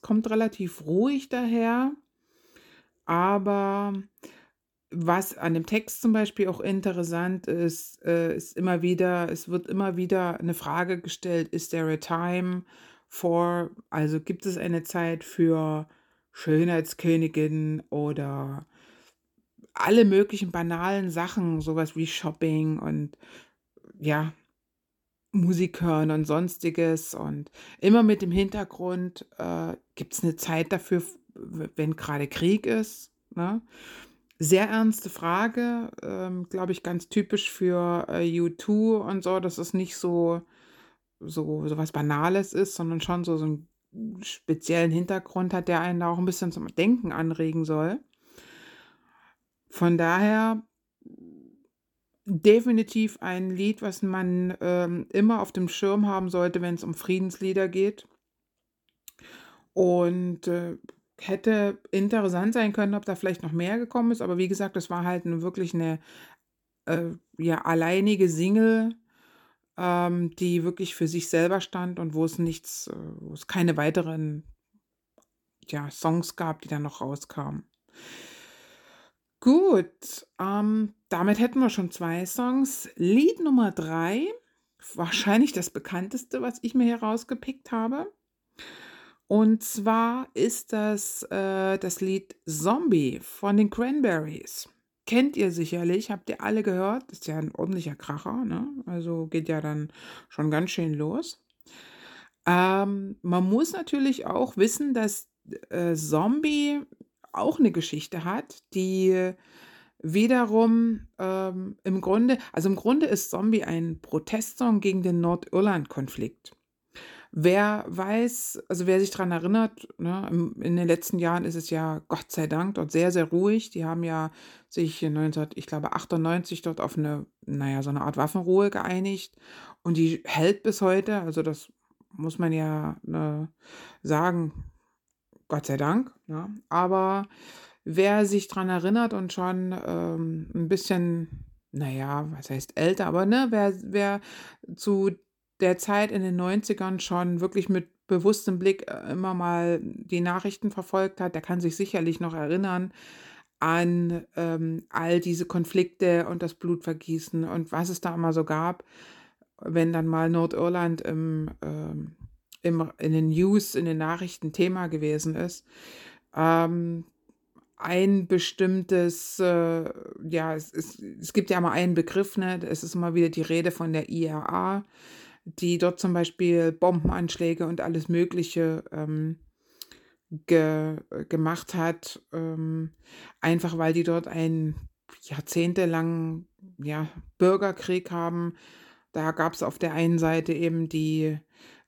kommt relativ ruhig daher, aber. Was an dem Text zum Beispiel auch interessant ist, ist immer wieder, es wird immer wieder eine Frage gestellt: Is there a time for, also gibt es eine Zeit für Schönheitskönigin oder alle möglichen banalen Sachen, sowas wie Shopping und ja, Musik hören und sonstiges und immer mit dem Hintergrund, äh, gibt es eine Zeit dafür, wenn gerade Krieg ist? Ne? Sehr ernste Frage, ähm, glaube ich, ganz typisch für äh, U2 und so, dass es nicht so, so, so was Banales ist, sondern schon so, so einen speziellen Hintergrund hat, der einen da auch ein bisschen zum Denken anregen soll. Von daher definitiv ein Lied, was man ähm, immer auf dem Schirm haben sollte, wenn es um Friedenslieder geht. Und. Äh, hätte interessant sein können, ob da vielleicht noch mehr gekommen ist, aber wie gesagt, das war halt wirklich eine äh, ja, alleinige Single, ähm, die wirklich für sich selber stand und wo es nichts, wo es keine weiteren ja, Songs gab, die da noch rauskamen. Gut, ähm, damit hätten wir schon zwei Songs. Lied Nummer drei, wahrscheinlich das bekannteste, was ich mir herausgepickt habe, und zwar ist das äh, das Lied Zombie von den Cranberries. Kennt ihr sicherlich, habt ihr alle gehört. Ist ja ein ordentlicher Kracher, ne? Also geht ja dann schon ganz schön los. Ähm, man muss natürlich auch wissen, dass äh, Zombie auch eine Geschichte hat, die äh, wiederum ähm, im Grunde, also im Grunde ist Zombie ein Protestsong gegen den Nordirland-Konflikt. Wer weiß, also wer sich daran erinnert, ne, in den letzten Jahren ist es ja, Gott sei Dank, dort sehr, sehr ruhig. Die haben ja sich 98 dort auf eine, naja, so eine Art Waffenruhe geeinigt. Und die hält bis heute, also das muss man ja ne, sagen, Gott sei Dank. Ne? Aber wer sich daran erinnert und schon ähm, ein bisschen, naja, was heißt älter, aber ne, wer, wer zu der Zeit in den 90ern schon wirklich mit bewusstem Blick immer mal die Nachrichten verfolgt hat, der kann sich sicherlich noch erinnern an ähm, all diese Konflikte und das Blutvergießen und was es da immer so gab, wenn dann mal Nordirland im, ähm, im, in den News, in den Nachrichten Thema gewesen ist. Ähm, ein bestimmtes, äh, ja, es, ist, es gibt ja immer einen Begriff, es ne? ist immer wieder die Rede von der IRA die dort zum Beispiel Bombenanschläge und alles Mögliche ähm, ge- gemacht hat, ähm, einfach weil die dort einen jahrzehntelang ja, Bürgerkrieg haben. Da gab es auf der einen Seite eben die